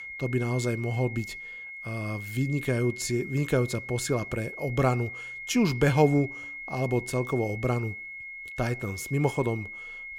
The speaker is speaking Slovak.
To by naozaj mohol byť vynikajúca posila pre obranu, či už behovú, alebo celkovo obranu Titans. Mimochodom,